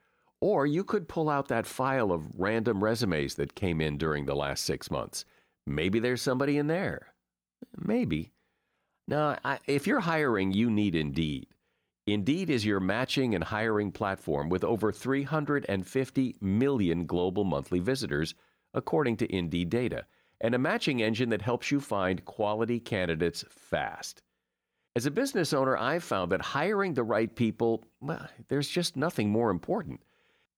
Or you could pull out that file of random resumes that came in during the last six months. Maybe there's somebody in there. Maybe. Now, I, if you're hiring, you need Indeed. Indeed is your matching and hiring platform with over 350 million global monthly visitors according to Indeed Data, and a matching engine that helps you find quality candidates fast. As a business owner, I've found that hiring the right people, well, there's just nothing more important.